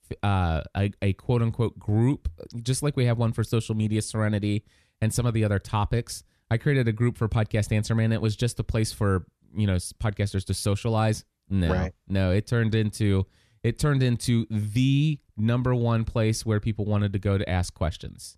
uh, a, a quote unquote group, just like we have one for social media serenity and some of the other topics. I created a group for podcast answer man. It was just a place for you know podcasters to socialize. No, right. no, it turned into, it turned into the number one place where people wanted to go to ask questions.